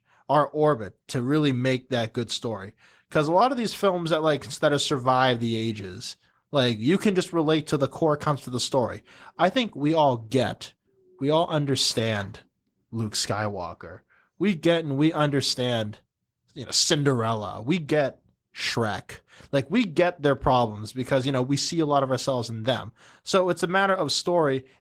our orbit to really make that good story cuz a lot of these films that like instead of survive the ages like you can just relate to the core comes to the story. I think we all get, we all understand Luke Skywalker. We get and we understand you know Cinderella. We get Shrek. Like we get their problems because you know we see a lot of ourselves in them. So it's a matter of story